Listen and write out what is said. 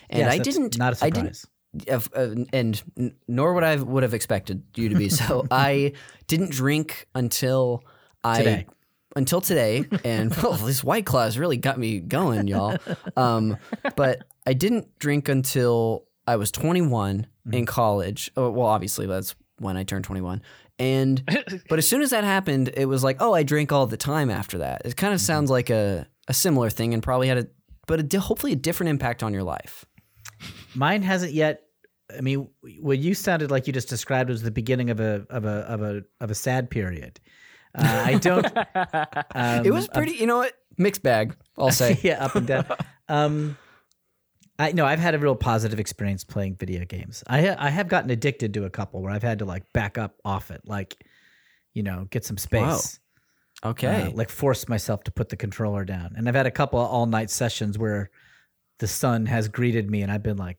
and yes, I that's didn't. Not a surprise. I didn't have, uh, and n- nor would I would have expected you to be. so I didn't drink until Today. I until today and well, this white claws really got me going y'all um, but i didn't drink until i was 21 mm-hmm. in college oh, well obviously that's when i turned 21 and but as soon as that happened it was like oh i drink all the time after that it kind of mm-hmm. sounds like a, a similar thing and probably had a but a di- hopefully a different impact on your life mine hasn't yet i mean what you sounded like you just described was the beginning of a of a of a of a sad period uh, I don't. Um, it was pretty. Uh, you know what? Mixed bag. I'll say. yeah, up and down. Um, I no, I've had a real positive experience playing video games. I ha- I have gotten addicted to a couple where I've had to like back up off it, like you know, get some space. Whoa. Okay. Uh, like force myself to put the controller down. And I've had a couple all night sessions where the sun has greeted me, and I've been